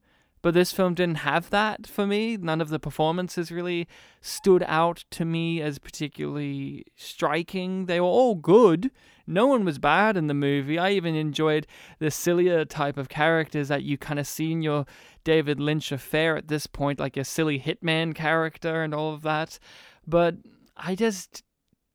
But this film didn't have that for me. None of the performances really stood out to me as particularly striking. They were all good. No one was bad in the movie. I even enjoyed the sillier type of characters that you kind of see in your David Lynch affair at this point, like a silly Hitman character and all of that. But I just